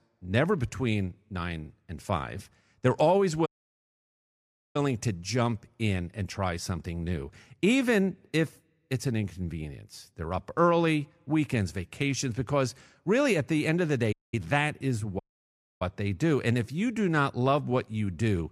never between 9 and 5 they're always willing to jump in and try something new, even if it's an inconvenience. They're up early, weekends, vacations, because really at the end of the day, that is what they do. And if you do not love what you do,